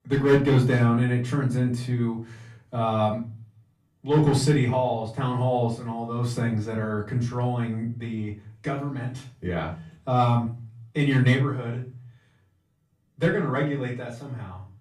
the grid goes down, and it turns into um, local city halls, town halls, and all those things that are controlling the government. Yeah, um, in your neighborhood, they're going to regulate that somehow.